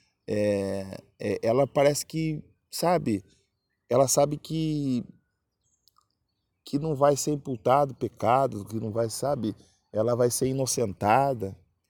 é, é, ela parece que sabe ela sabe que, que não vai ser imputado pecado que não vai sabe ela vai ser inocentada